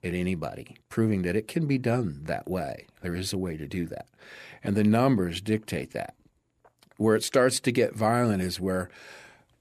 At anybody, proving that it can be done that way. There is a way to do that, and the numbers dictate that. Where it starts to get violent is where